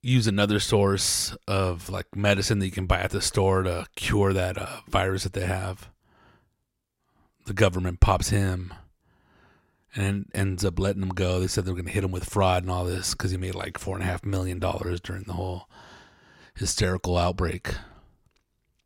use another source of like medicine that you can buy at the store to cure that uh, virus that they have the government pops him and ends up letting him go they said they were going to hit him with fraud and all this because he made like $4.5 million during the whole hysterical outbreak